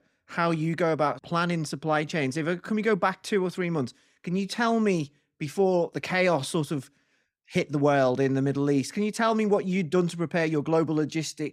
how you go about planning supply chains if, can we go back two or three months can you tell me before the chaos sort of hit the world in the middle east can you tell me what you'd done to prepare your global